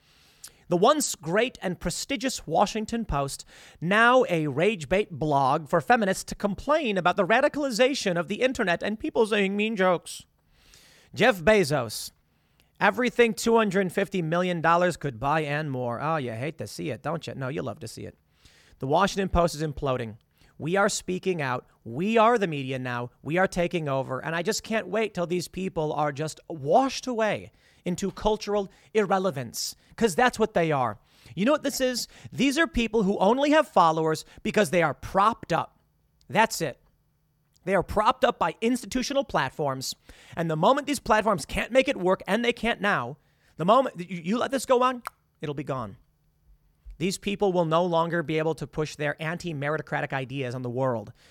The once great and prestigious Washington Post, now a rage bait blog for feminists to complain about the radicalization of the internet and people saying mean jokes. Jeff Bezos, everything $250 million could buy and more. Oh, you hate to see it, don't you? No, you love to see it. The Washington Post is imploding. We are speaking out. We are the media now. We are taking over. And I just can't wait till these people are just washed away into cultural irrelevance because that's what they are. You know what this is? These are people who only have followers because they are propped up. That's it they're propped up by institutional platforms and the moment these platforms can't make it work and they can't now the moment you let this go on it'll be gone these people will no longer be able to push their anti-meritocratic ideas on the world